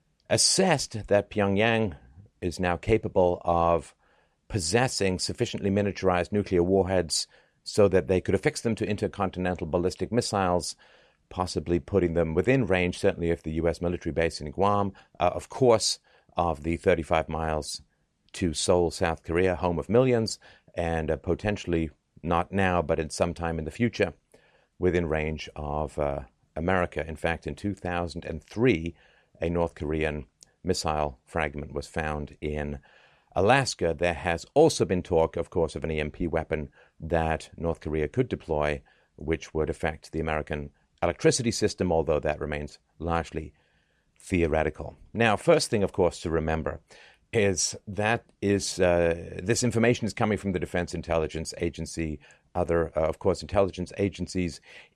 assessed that Pyongyang is now capable of possessing sufficiently miniaturized nuclear warheads so that they could affix them to intercontinental ballistic missiles. Possibly putting them within range, certainly of the U.S. military base in Guam, uh, of course, of the 35 miles to Seoul, South Korea, home of millions, and uh, potentially not now, but at some time in the future, within range of uh, America. In fact, in 2003, a North Korean missile fragment was found in Alaska. There has also been talk, of course, of an EMP weapon that North Korea could deploy, which would affect the American electricity system although that remains largely theoretical now first thing of course to remember is that is uh, this information is coming from the defense intelligence agency other uh, of course intelligence agencies